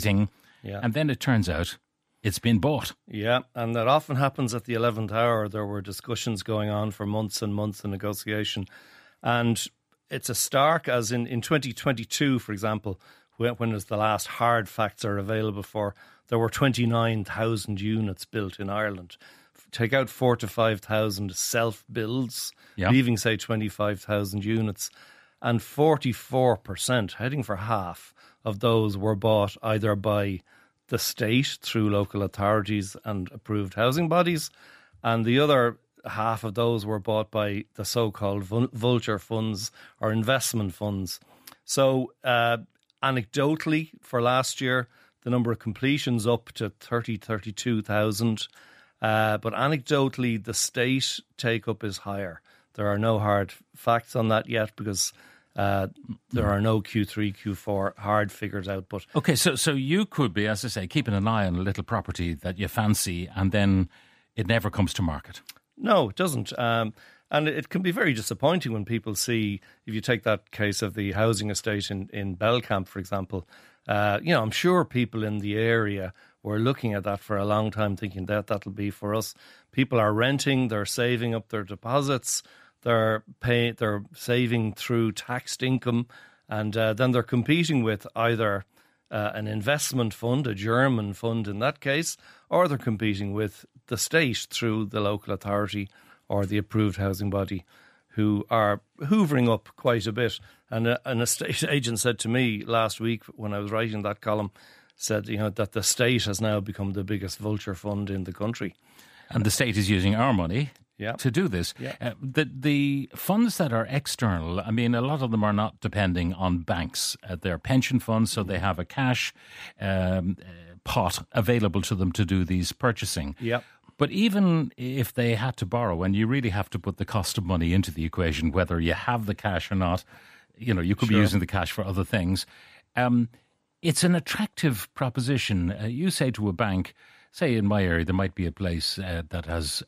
yeah. and then it turns out it's been bought yeah and that often happens at the 11th hour there were discussions going on for months and months in negotiation and it's as stark as in, in 2022 for example when as the last hard facts are available, for there were twenty nine thousand units built in Ireland. Take out four to five thousand self builds, yep. leaving say twenty five thousand units, and forty four percent, heading for half of those were bought either by the state through local authorities and approved housing bodies, and the other half of those were bought by the so called vulture funds or investment funds. So. Uh, Anecdotally, for last year, the number of completions up to thirty, thirty-two thousand. Uh, 32,000. But anecdotally, the state take up is higher. There are no hard facts on that yet because uh, there are no Q3, Q4 hard figures out. But okay, so, so you could be, as I say, keeping an eye on a little property that you fancy and then it never comes to market. No, it doesn't. Um, and it can be very disappointing when people see if you take that case of the housing estate in in Bellcamp for example uh, you know i'm sure people in the area were looking at that for a long time thinking that that'll be for us people are renting they're saving up their deposits they're paying they're saving through taxed income and uh, then they're competing with either uh, an investment fund a german fund in that case or they're competing with the state through the local authority or the approved housing body, who are hoovering up quite a bit. And an estate agent said to me last week when I was writing that column, said you know that the state has now become the biggest vulture fund in the country, and the state is using our money yeah. to do this. Yeah. Uh, the the funds that are external. I mean, a lot of them are not depending on banks. Uh, they're pension funds, so they have a cash um, pot available to them to do these purchasing. Yeah. But even if they had to borrow, and you really have to put the cost of money into the equation, whether you have the cash or not, you know, you could sure. be using the cash for other things. Um, it's an attractive proposition. Uh, you say to a bank, say in my area, there might be a place uh, that has